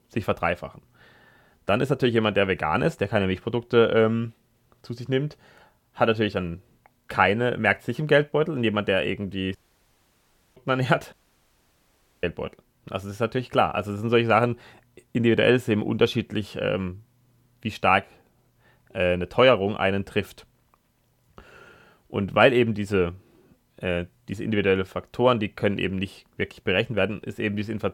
sich verdreifachen. Dann ist natürlich jemand, der vegan ist, der keine Milchprodukte ähm, zu sich nimmt, hat natürlich dann keine, merkt sich im Geldbeutel. Und jemand, der irgendwie Milchprodukten ernährt, Geldbeutel. Also, das ist natürlich klar. Also, es sind solche Sachen. Individuell ist eben unterschiedlich, ähm, wie stark eine Teuerung einen trifft. Und weil eben diese, äh, diese individuellen Faktoren, die können eben nicht wirklich berechnet werden, ist eben diese